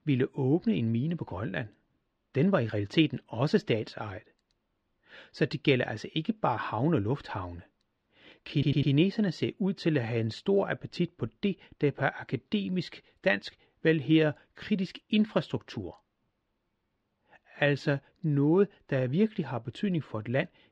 ville åbne en mine på Grønland. Den var i realiteten også statsejet. Så det gælder altså ikke bare havne og lufthavne. Kineserne ser ud til at have en stor appetit på det, der på akademisk dansk vel her kritisk infrastruktur. Altså noget, der virkelig har betydning for et land,